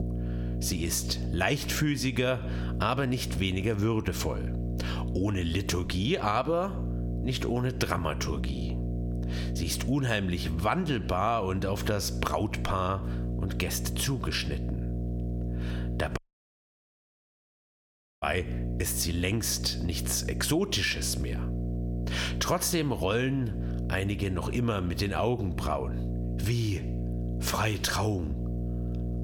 Sie ist leichtfüßiger, aber nicht weniger würdevoll. Ohne Liturgie aber nicht ohne Dramaturgie. Sie ist unheimlich wandelbar und auf das Brautpaar und Gäste zugeschnitten. Dabei ist sie längst nichts exotisches mehr. Trotzdem rollen einige noch immer mit den Augenbrauen: "Wie, freie Trauung?